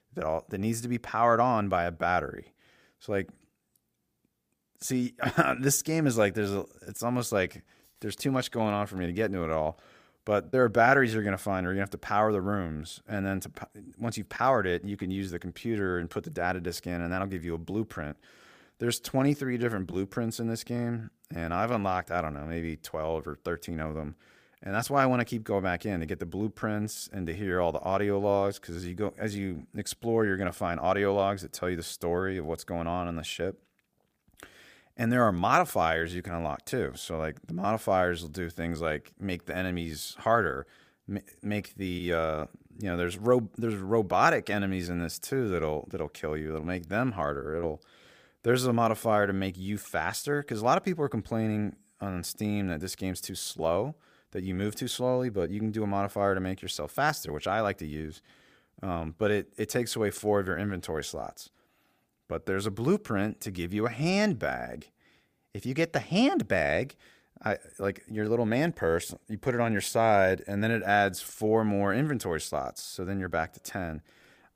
that all that needs to be powered on by a battery. It's so, like See, this game is like, there's, a, it's almost like there's too much going on for me to get into it all. But there are batteries you're going to find, or you're going to have to power the rooms. And then to, once you've powered it, you can use the computer and put the data disk in, and that'll give you a blueprint. There's 23 different blueprints in this game. And I've unlocked, I don't know, maybe 12 or 13 of them. And that's why I want to keep going back in to get the blueprints and to hear all the audio logs. Cause as you go, as you explore, you're going to find audio logs that tell you the story of what's going on on the ship. And there are modifiers you can unlock too. So, like the modifiers will do things like make the enemies harder. Make the uh, you know there's ro- there's robotic enemies in this too that'll that'll kill you. It'll make them harder. It'll there's a modifier to make you faster because a lot of people are complaining on Steam that this game's too slow, that you move too slowly. But you can do a modifier to make yourself faster, which I like to use. Um, but it it takes away four of your inventory slots. But there's a blueprint to give you a handbag. If you get the handbag, I, like your little man purse, you put it on your side, and then it adds four more inventory slots. So then you're back to ten.